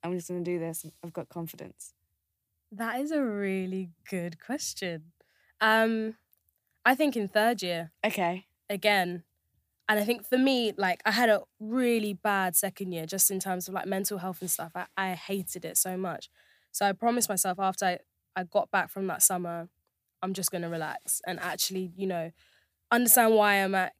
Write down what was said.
i'm just gonna do this i've got confidence that is a really good question um i think in third year okay again and i think for me like i had a really bad second year just in terms of like mental health and stuff i, I hated it so much so i promised myself after I, I got back from that summer i'm just gonna relax and actually you know Understand why I'm at